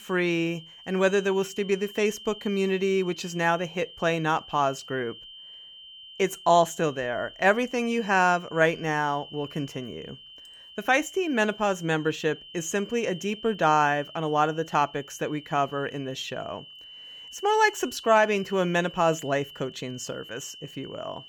free and whether there will still be the Facebook community, which is now the Hit Play Not Pause group. It's all still there. Everything you have right now will continue. The Feisty Menopause membership is simply a deeper dive on a lot of the topics that we cover in this show. It's more like subscribing to a menopause life coaching service, if you will.